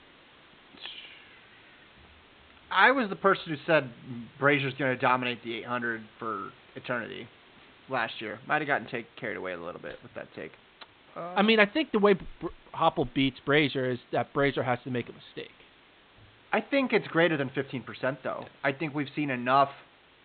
I was the person who said Brazier's going to dominate the eight hundred for eternity. Last year, might have gotten take carried away a little bit with that take. I mean, I think the way B- Hoppel beats Brazier is that Brazier has to make a mistake. I think it's greater than 15%, though. I think we've seen enough